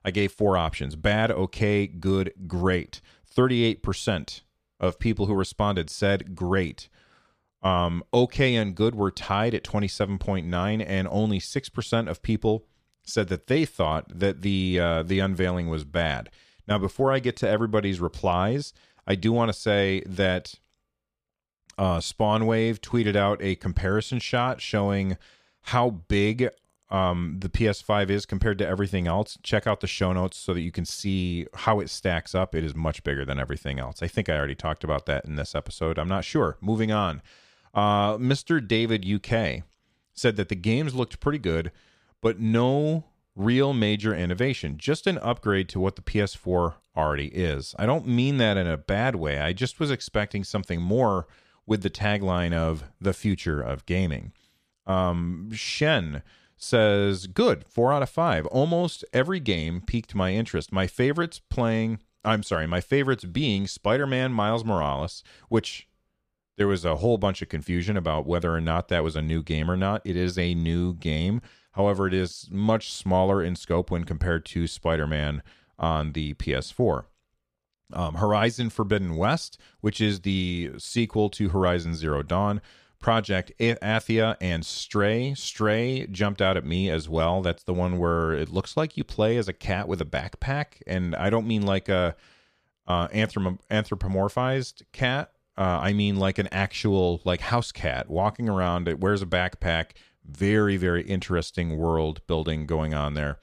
i gave four options bad okay good great 38% of people who responded said great um, okay and good were tied at 27.9 and only 6% of people said that they thought that the uh, the unveiling was bad. Now, before I get to everybody's replies, I do want to say that uh, Spawnwave tweeted out a comparison shot showing how big um, the PS5 is compared to everything else. Check out the show notes so that you can see how it stacks up. It is much bigger than everything else. I think I already talked about that in this episode. I'm not sure. Moving on, uh, Mr. David UK said that the games looked pretty good but no real major innovation just an upgrade to what the ps4 already is i don't mean that in a bad way i just was expecting something more with the tagline of the future of gaming um, shen says good four out of five almost every game piqued my interest my favorites playing i'm sorry my favorites being spider-man miles morales which there was a whole bunch of confusion about whether or not that was a new game or not it is a new game however it is much smaller in scope when compared to spider-man on the ps4 um, horizon forbidden west which is the sequel to horizon zero dawn project a- athia and stray stray jumped out at me as well that's the one where it looks like you play as a cat with a backpack and i don't mean like a uh, anthrop- anthropomorphized cat uh, i mean like an actual like house cat walking around it wears a backpack very very interesting world building going on there.